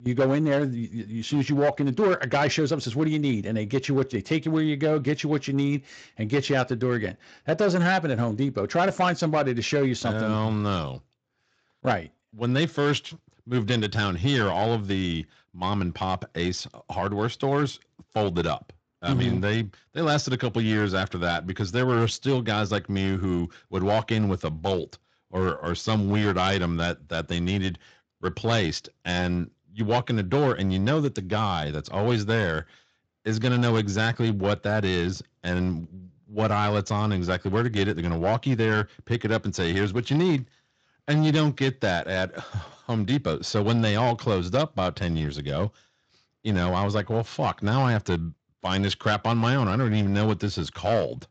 you go in there, you, you, as soon as you walk in the door, a guy shows up and says, What do you need? And they get you what they take you where you go, get you what you need, and get you out the door again. That doesn't happen at Home Depot. Try to find somebody to show you something. Hell no. Right. When they first moved into town here, all of the mom and pop ACE hardware stores folded up i mm-hmm. mean they they lasted a couple of years after that because there were still guys like me who would walk in with a bolt or or some weird item that that they needed replaced and you walk in the door and you know that the guy that's always there is going to know exactly what that is and what aisle it's on exactly where to get it they're going to walk you there pick it up and say here's what you need and you don't get that at home depot so when they all closed up about 10 years ago you know i was like well fuck now i have to find this crap on my own I don't even know what this is called